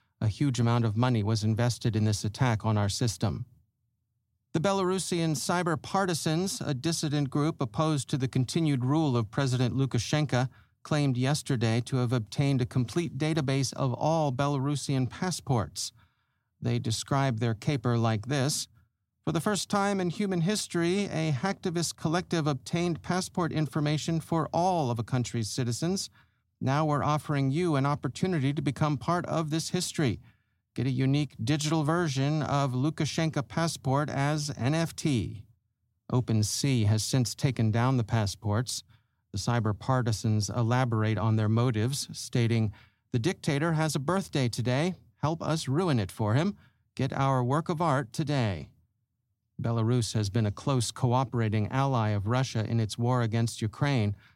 A huge amount of money was invested in this attack on our system. The Belarusian Cyber Partisans, a dissident group opposed to the continued rule of President Lukashenko, Claimed yesterday to have obtained a complete database of all Belarusian passports. They describe their caper like this: For the first time in human history, a hacktivist collective obtained passport information for all of a country's citizens. Now we're offering you an opportunity to become part of this history. Get a unique digital version of Lukashenko passport as NFT. OpenSea has since taken down the passports. The cyber partisans elaborate on their motives, stating, The dictator has a birthday today. Help us ruin it for him. Get our work of art today. Belarus has been a close cooperating ally of Russia in its war against Ukraine,